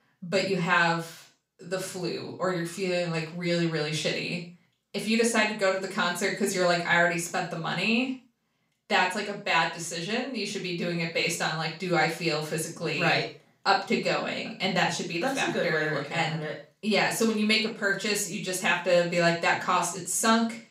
but you have the flu or you're feeling like really really shitty if you decide to go to the concert because you're like i already spent the money that's like a bad decision you should be doing it based on like do i feel physically right up to going and that should be the that's factor a good way of looking and at it yeah so when you make a purchase you just have to be like that cost it's sunk